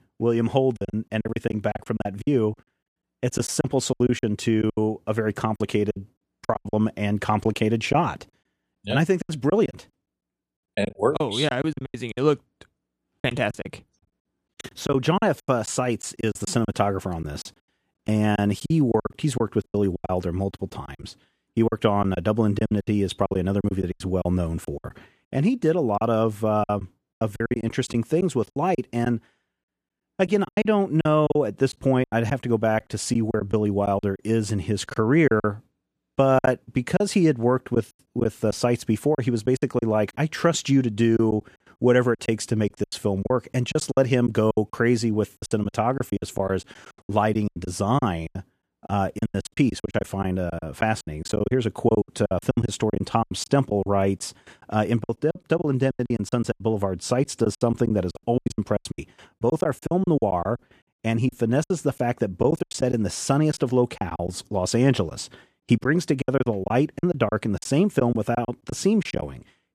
William Holden and everything back from that view. It's a simple solution to a very complicated problem and complicated shot. Yep. And I think that's brilliant and it worked oh yeah it was amazing it looked fantastic so john f seitz is the cinematographer on this and he worked he's worked with billy wilder multiple times he worked on double indemnity is probably another movie that he's well known for and he did a lot of, uh, of very interesting things with light and again i don't know at this point i'd have to go back to see where billy wilder is in his career but because he had worked with with the uh, sites before he was basically like i trust you to do whatever it takes to make this film work and just let him go crazy with the cinematography as far as lighting and design uh, in this piece which i find uh, fascinating so here's a quote uh, film historian tom Stemple writes uh, in both D- double indemnity and sunset boulevard sites does something that has always impressed me both are film noir and he finesses the fact that both are set in the sunniest of locales los angeles he brings together the light and the dark in the same film without the seams showing.